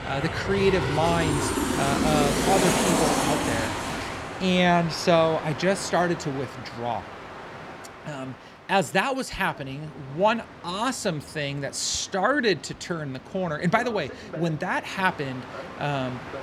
uh, the creative minds uh, of other people out there. And so I just started to withdraw. Um, as that was happening, one awesome thing that started to turn the corner, and by the way, when that happened, um,